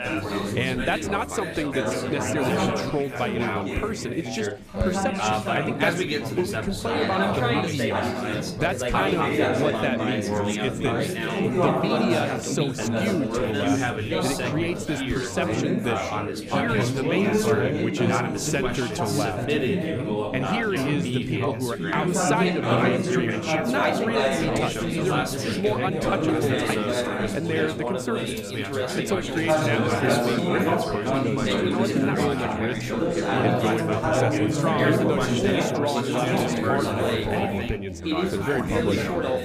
And that's not something that's necessarily controlled by any one person. It's just perception. I think that's when we complain about the media, that's kind of what that means. It's, it's that the media is so skewed to the left that it creates this perception that here is the mainstream, which is center to left, and here is the people who are outside of the mainstream and should not really be touched. These are more untouchable types, and they're the conservatives and so it creates an atmosphere where a corporate person goes oh, you know what there's not really much risk in going with a cecily strong even though she's had strong leftist hardcore political opinions that are very public